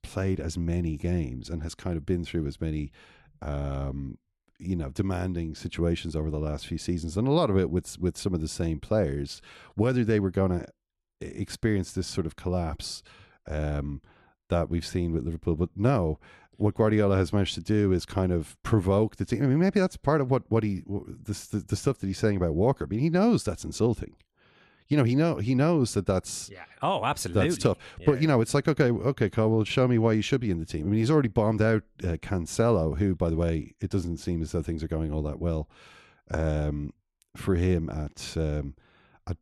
played as many games and has kind of been through as many, um, you know, demanding situations over the last few seasons, and a lot of it with with some of the same players. Whether they were going to experience this sort of collapse. Um, that we've seen with Liverpool, but no, what Guardiola has managed to do is kind of provoke the team. I mean, maybe that's part of what what he what, the, the, the stuff that he's saying about Walker. I mean, he knows that's insulting. You know, he knows he knows that that's yeah, oh, absolutely, that's tough. Yeah. But you know, it's like okay, okay, well, show me why you should be in the team. I mean, he's already bombed out uh, Cancelo, who, by the way, it doesn't seem as though things are going all that well um, for him at um, at